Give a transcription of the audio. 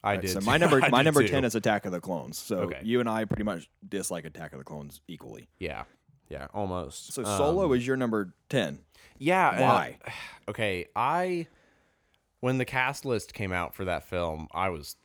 I, right, did, so too. My number, I did. My number, my number ten is Attack of the Clones. So okay. you and I pretty much dislike Attack of the Clones equally. Yeah. Yeah, almost. So Solo um, is your number ten. Yeah. Why? And, okay. I when the cast list came out for that film, I was